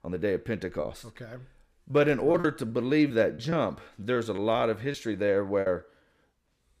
on the day of Pentecost. Okay. But in order to believe that jump, there's a lot of history there where,